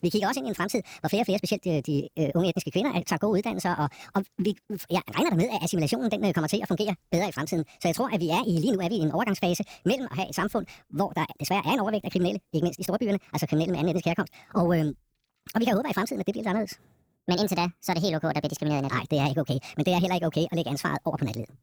Vi kigger også ind i en fremtid, hvor flere og flere, specielt de, de, de unge etniske kvinder, tager gode uddannelser. Og, og vi ja regner der med, at assimilationen den kommer til at fungere bedre i fremtiden. Så jeg tror, at vi er i lige nu er vi i en overgangsfase mellem at have et samfund, hvor der desværre er en overvægt af kriminelle, ikke mindst i storbyerne, altså kriminelle med anden etnisk herkomst. og øh, og vi kan jo håbe, at i fremtiden, at det bliver lidt anderledes. Men indtil da, så er det helt okay, at der bliver diskrimineret i natteliden? Nej, det er ikke okay. Men det er heller ikke okay at lægge ansvaret over på natteliden.